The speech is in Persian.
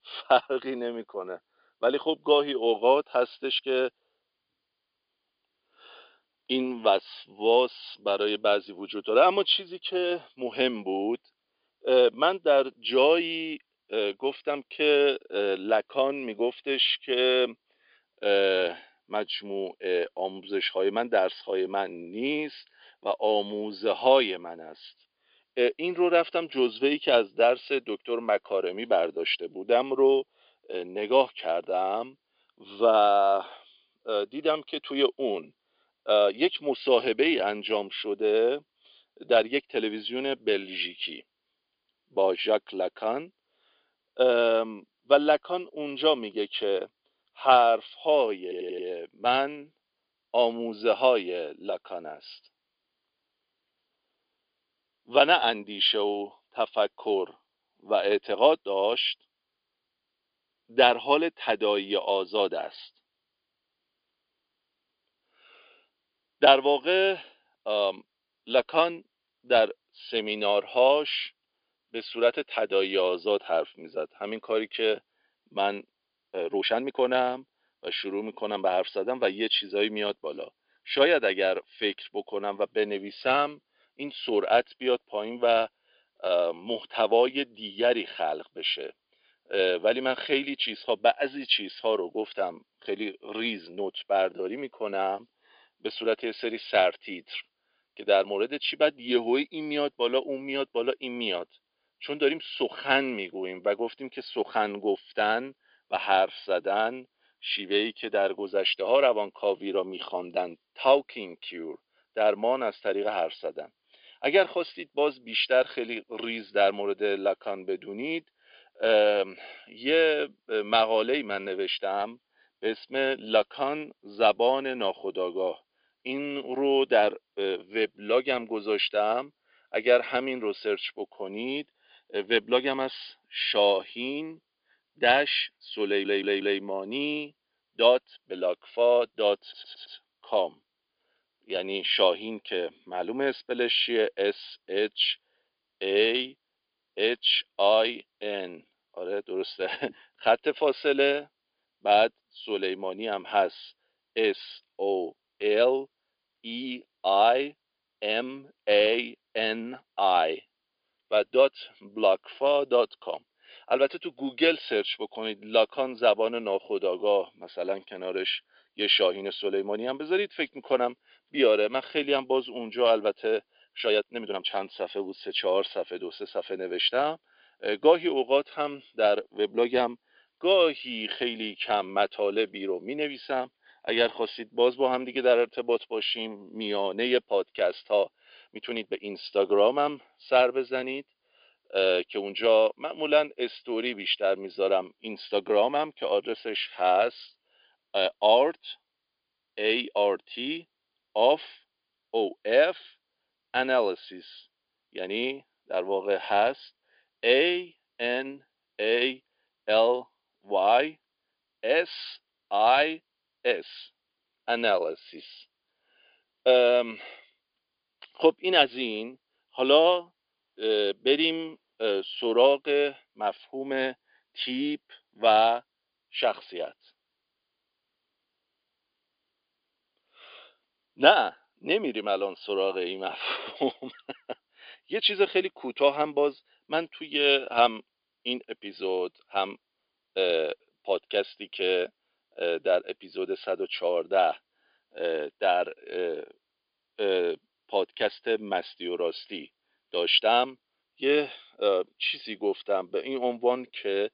فرقی نمیکنه ولی خب گاهی اوقات هستش که این وسواس برای بعضی وجود داره اما چیزی که مهم بود من در جایی گفتم که لکان میگفتش که مجموع آموزش های من درس های من نیست و آموزه های من است این رو رفتم جزوه ای که از درس دکتر مکارمی برداشته بودم رو نگاه کردم و دیدم که توی اون یک مصاحبه ای انجام شده در یک تلویزیون بلژیکی با ژاک لکان و لکان اونجا میگه که حرف های من آموزه های لکان است و نه اندیشه و تفکر و اعتقاد داشت در حال تدایی آزاد است در واقع لکان در سمینارهاش به صورت تدایی آزاد حرف میزد همین کاری که من روشن میکنم و شروع میکنم به حرف زدن و یه چیزایی میاد بالا شاید اگر فکر بکنم و بنویسم این سرعت بیاد پایین و محتوای دیگری خلق بشه ولی من خیلی چیزها بعضی چیزها رو گفتم خیلی ریز نوت برداری میکنم به صورت یه سری سرتیتر که در مورد چی بعد یه هوی این میاد بالا اون میاد بالا این میاد چون داریم سخن میگوییم و گفتیم که سخن گفتن و حرف زدن شیوه که در گذشته ها روان کاوی را میخواندن تاوکینگ کیور درمان از طریق حرف زدن اگر خواستید باز بیشتر خیلی ریز در مورد لکان بدونید یه مقاله ای من نوشتم به اسم لکان زبان ناخداگاه این رو در وبلاگ هم گذاشتم اگر همین رو سرچ بکنید وبلاگ هم از شاهین دش سلیمانی دات بلاکفا دات کام یعنی شاهین که معلوم اسپلش چیه اس اچ ای اچ آی ان آره درسته خط فاصله بعد سلیمانی هم هست اس او ال ای I M A N I و دات البته تو گوگل سرچ بکنید لاکان زبان ناخداگاه مثلا کنارش یه شاهین سلیمانی هم بذارید فکر میکنم بیاره من خیلی هم باز اونجا البته شاید نمیدونم چند صفحه بود سه چهار صفحه دو سه صفحه نوشتم گاهی اوقات هم در وبلاگم گاهی خیلی کم مطالبی رو می نویسم اگر خواستید باز با هم دیگه در ارتباط باشیم میانه پادکست ها میتونید به اینستاگرامم سر بزنید که اونجا معمولا استوری بیشتر میذارم اینستاگرامم که آدرسش هست uh, art a-r-t of o-f analysis یعنی در واقع هست a-n-a l-y s-i- S Analysis خب این از این حالا اه بریم اه سراغ مفهوم تیپ و شخصیت نه نمیریم الان سراغ این مفهوم یه چیز خیلی کوتاه هم باز من توی هم این اپیزود هم پادکستی که در اپیزود 114 در پادکست مستی و راستی داشتم یه چیزی گفتم به این عنوان